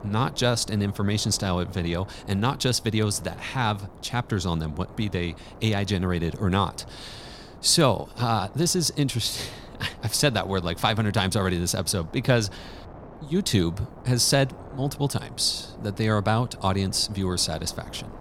not just an information style of video and not just videos that have chapters on them what be they ai generated or not so uh, this is interesting i've said that word like 500 times already this episode because youtube has said multiple times that they are about audience viewer satisfaction